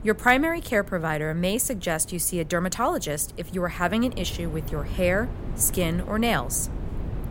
Your primary care provider may suggest you see a dermatologist if you are having an issue with your hair, skin, or nails.